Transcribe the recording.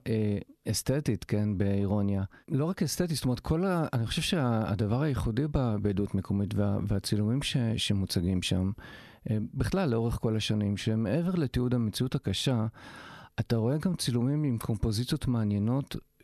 אה, אסתטית, כן, באירוניה. לא רק אסתטית, זאת אומרת, כל ה... אני חושב שהדבר הייחודי בבדואות מקומית והצילומים ש... שמוצגים שם, אה, בכלל לאורך כל השנים, שמעבר לתיעוד המציאות הקשה, אתה רואה גם צילומים עם קומפוזיציות מעניינות